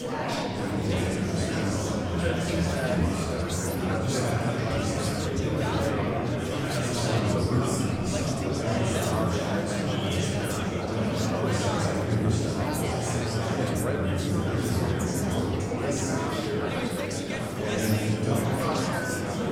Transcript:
people will take a response it's like oh that sounds like new age stuff or oh just like that piece i played a minute ago because of some of the wording that he saw i already saw it on chat somebody referenced right away oh this sounds like new age stuff and what did i say to the beginning i don't agree with everything but it's important to listen and yet we don't